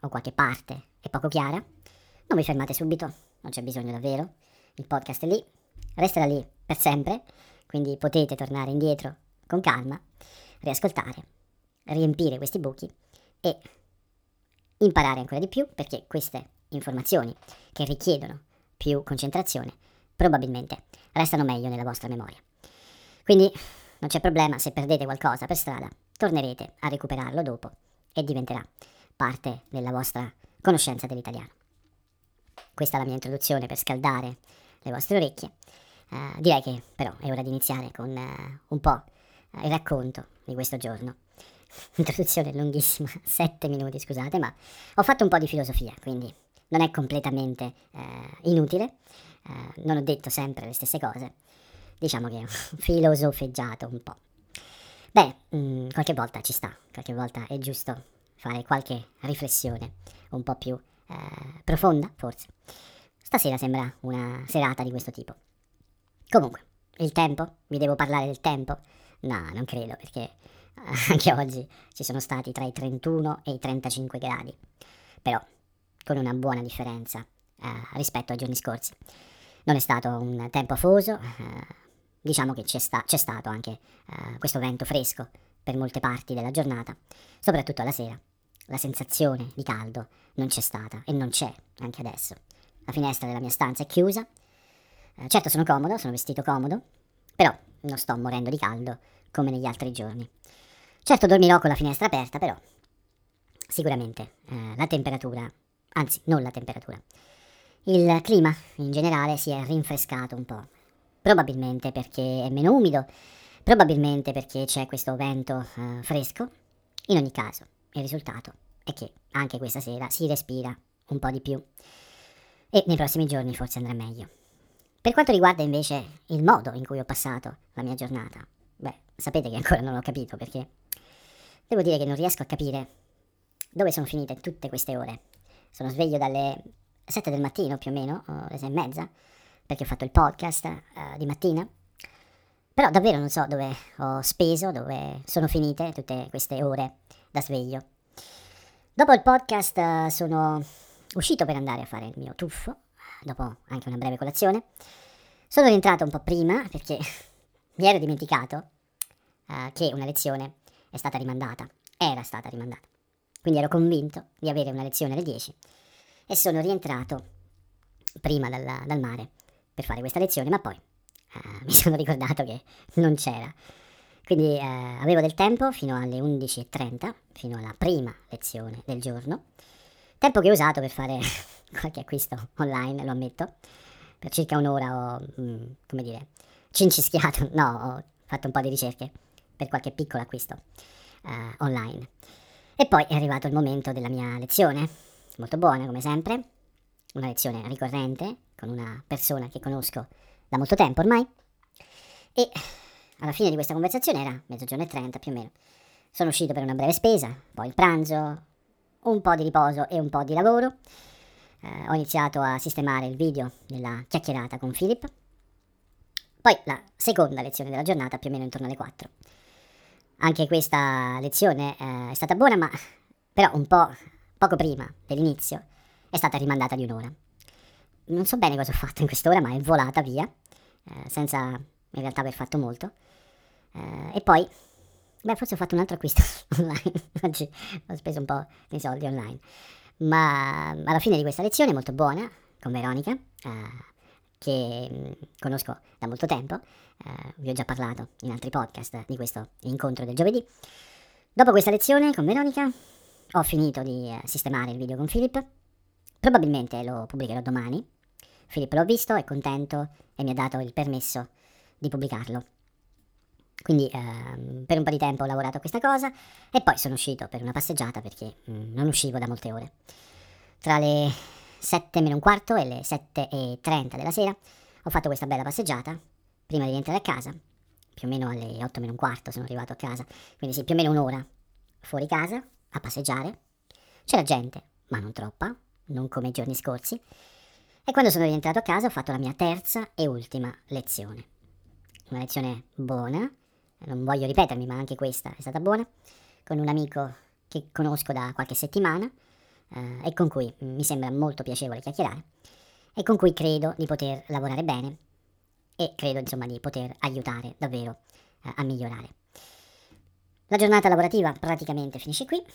o qualche parte è poco chiara, non vi fermate subito, non c'è bisogno davvero. Il podcast è lì. Resterà lì per sempre. Quindi potete tornare indietro con calma, riascoltare, riempire questi buchi e imparare ancora di più perché queste informazioni che richiedono più concentrazione probabilmente restano meglio nella vostra memoria. Quindi non c'è problema se perdete qualcosa per strada, tornerete a recuperarlo dopo e diventerà Parte della vostra conoscenza dell'italiano. Questa è la mia introduzione per scaldare le vostre orecchie. Uh, direi che però è ora di iniziare con uh, un po' il racconto di questo giorno. Introduzione lunghissima, sette minuti, scusate, ma ho fatto un po' di filosofia, quindi non è completamente uh, inutile non ho detto sempre le stesse cose diciamo che ho filosofeggiato un po beh qualche volta ci sta qualche volta è giusto fare qualche riflessione un po più eh, profonda forse stasera sembra una serata di questo tipo comunque il tempo vi devo parlare del tempo No, non credo perché anche oggi ci sono stati tra i 31 e i 35 gradi, però con una buona differenza eh, rispetto ai giorni scorsi. Non è stato un tempo afoso, eh, diciamo che c'è, sta, c'è stato anche eh, questo vento fresco per molte parti della giornata, soprattutto alla sera. La sensazione di caldo non c'è stata e non c'è anche adesso. La finestra della mia stanza è chiusa. Certo sono comodo, sono vestito comodo, però non sto morendo di caldo come negli altri giorni. Certo dormirò con la finestra aperta, però sicuramente la temperatura, anzi non la temperatura. Il clima in generale si è rinfrescato un po', probabilmente perché è meno umido, probabilmente perché c'è questo vento eh, fresco. In ogni caso il risultato è che anche questa sera si respira un po' di più e nei prossimi giorni forse andrà meglio. Per quanto riguarda invece il modo in cui ho passato la mia giornata. Beh, sapete che ancora non l'ho capito perché devo dire che non riesco a capire dove sono finite tutte queste ore. Sono sveglio dalle sette del mattino più o meno, o le sei e mezza, perché ho fatto il podcast uh, di mattina. Però davvero non so dove ho speso, dove sono finite tutte queste ore. Da sveglio. Dopo il podcast uh, sono uscito per andare a fare il mio tuffo. Dopo anche una breve colazione, sono rientrato un po' prima perché mi ero dimenticato uh, che una lezione è stata rimandata. Era stata rimandata. Quindi ero convinto di avere una lezione alle 10 e sono rientrato prima dal, dal mare per fare questa lezione ma poi eh, mi sono ricordato che non c'era quindi eh, avevo del tempo fino alle 11.30 fino alla prima lezione del giorno tempo che ho usato per fare qualche acquisto online lo ammetto per circa un'ora ho come dire cincischiato no ho fatto un po' di ricerche per qualche piccolo acquisto uh, online e poi è arrivato il momento della mia lezione molto buona come sempre una lezione ricorrente con una persona che conosco da molto tempo ormai e alla fine di questa conversazione era mezzogiorno e trenta più o meno sono uscito per una breve spesa poi il pranzo, un po' di riposo e un po' di lavoro, eh, ho iniziato a sistemare il video della chiacchierata con Philip. poi la seconda lezione della giornata più o meno intorno alle 4, anche questa lezione eh, è stata buona, ma però un po' poco prima dell'inizio è stata rimandata di un'ora. Non so bene cosa ho fatto in quest'ora, ma è volata via, senza in realtà aver fatto molto. E poi, beh, forse ho fatto un altro acquisto online. Oggi ho speso un po' di soldi online. Ma alla fine di questa lezione è molto buona, con Veronica, che conosco da molto tempo. Uh, vi ho già parlato in altri podcast di questo incontro del giovedì. Dopo questa lezione con Veronica ho finito di uh, sistemare il video con Filippo. Probabilmente lo pubblicherò domani. Filippo l'ho visto, è contento e mi ha dato il permesso di pubblicarlo. Quindi uh, per un po' di tempo ho lavorato a questa cosa... E poi sono uscito per una passeggiata perché non uscivo da molte ore. Tra le 7 meno un quarto e le 7:30 della sera ho fatto questa bella passeggiata prima di rientrare a casa. Più o meno alle 8 meno un quarto sono arrivato a casa. Quindi sì, più o meno un'ora fuori casa a passeggiare. C'era gente, ma non troppa non come i giorni scorsi e quando sono rientrato a casa ho fatto la mia terza e ultima lezione una lezione buona non voglio ripetermi ma anche questa è stata buona con un amico che conosco da qualche settimana eh, e con cui mi sembra molto piacevole chiacchierare e con cui credo di poter lavorare bene e credo insomma di poter aiutare davvero eh, a migliorare, la giornata lavorativa praticamente finisce qui.